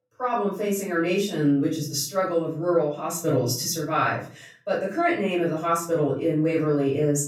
problem facing our nation, which is the struggle of rural hospitals to survive. But the current name of the hospital in Waverly is